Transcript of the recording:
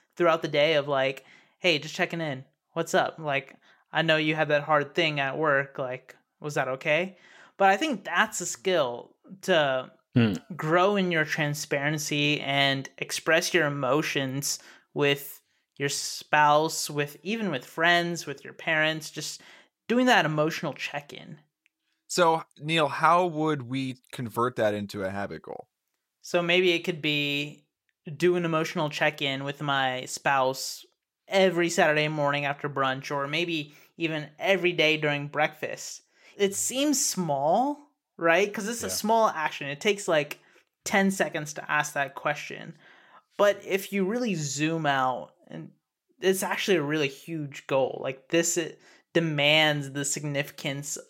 throughout the day, of like, hey, just checking in. What's up? Like, I know you had that hard thing at work. Like, was that okay? But I think that's a skill to mm. grow in your transparency and express your emotions with your spouse with even with friends with your parents just doing that emotional check-in so neil how would we convert that into a habit goal so maybe it could be do an emotional check-in with my spouse every saturday morning after brunch or maybe even every day during breakfast it seems small right because it's yeah. a small action it takes like 10 seconds to ask that question but if you really zoom out and it's actually a really huge goal. Like, this it demands the significance